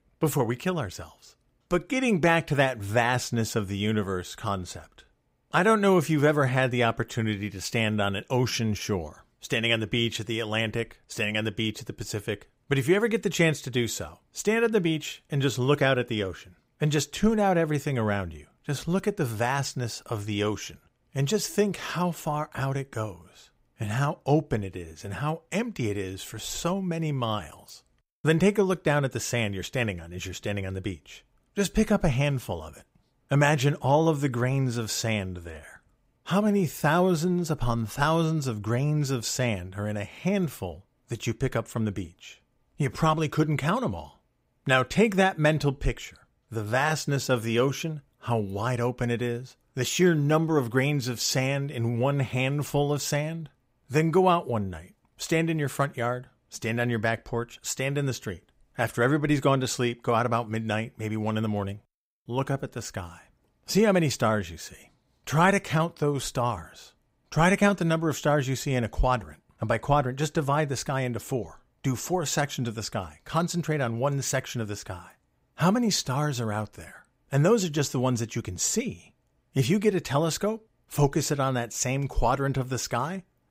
before we kill ourselves. But getting back to that vastness of the universe concept, I don't know if you've ever had the opportunity to stand on an ocean shore, standing on the beach at the Atlantic, standing on the beach at the Pacific, but if you ever get the chance to do so, stand on the beach and just look out at the ocean and just tune out everything around you. Just look at the vastness of the ocean and just think how far out it goes and how open it is and how empty it is for so many miles. Then take a look down at the sand you're standing on as you're standing on the beach. Just pick up a handful of it. Imagine all of the grains of sand there. How many thousands upon thousands of grains of sand are in a handful that you pick up from the beach? You probably couldn't count them all. Now take that mental picture the vastness of the ocean, how wide open it is, the sheer number of grains of sand in one handful of sand. Then go out one night. Stand in your front yard, stand on your back porch, stand in the street. After everybody's gone to sleep, go out about midnight, maybe one in the morning. Look up at the sky. See how many stars you see. Try to count those stars. Try to count the number of stars you see in a quadrant. And by quadrant, just divide the sky into four. Do four sections of the sky. Concentrate on one section of the sky. How many stars are out there? And those are just the ones that you can see. If you get a telescope, focus it on that same quadrant of the sky,